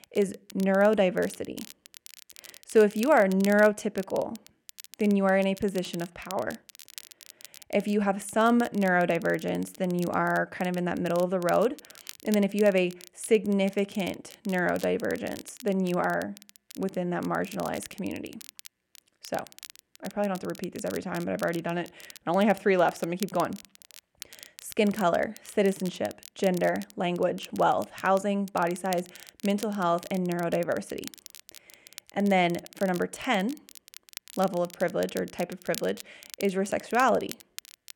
is neurodiversity. So, if you are neurotypical, then you are in a position of power. If you have some neurodivergence, then you are kind of in that middle of the road. And then, if you have a significant neurodivergence, then you are within that marginalized community. So, I probably don't have to repeat this every time, but I've already done it. I only have three left, so I'm gonna keep going. Skin color, citizenship, gender, language, wealth, housing, body size, mental health, and neurodiversity. And then for number 10, level of privilege or type of privilege is your sexuality.